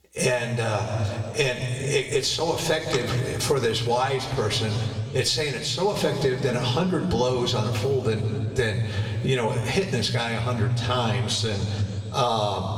And uh and it, it's so effective for this wise person. It's saying it's so effective than a hundred blows on a fool than than, you know, hitting this guy a hundred times and um